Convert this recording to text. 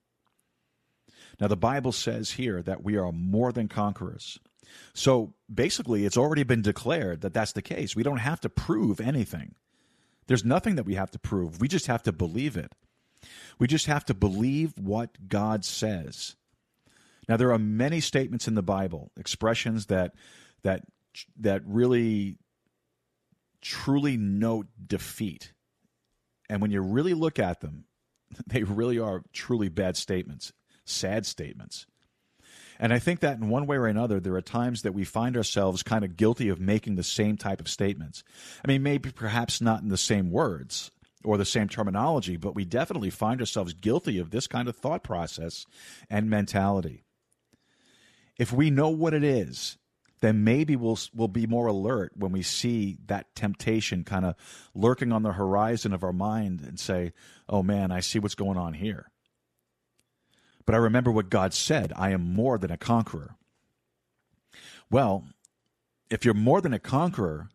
Now, the Bible says here that we are more than conquerors. So basically, it's already been declared that that's the case. We don't have to prove anything, there's nothing that we have to prove. We just have to believe it. We just have to believe what God says. Now there are many statements in the Bible, expressions that that that really truly note defeat. And when you really look at them, they really are truly bad statements, sad statements. And I think that in one way or another there are times that we find ourselves kind of guilty of making the same type of statements. I mean maybe perhaps not in the same words. Or the same terminology, but we definitely find ourselves guilty of this kind of thought process and mentality. If we know what it is, then maybe we'll, we'll be more alert when we see that temptation kind of lurking on the horizon of our mind and say, oh man, I see what's going on here. But I remember what God said I am more than a conqueror. Well, if you're more than a conqueror,